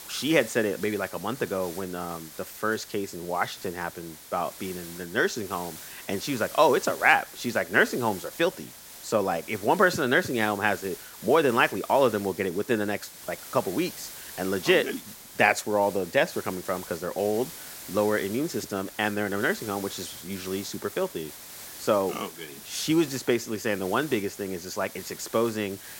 she had said it maybe like a month ago when um, the first case in Washington happened about being in the nursing home, and she was like, "Oh, it's a wrap." She's like, "Nursing homes are filthy." So like, if one person in a nursing home has it, more than likely all of them will get it within the next like a couple weeks. And legit, that's where all the deaths were coming from because they're old, lower immune system, and they're in a nursing home, which is usually super filthy. So oh, she was just basically saying the one biggest thing is just like it's exposing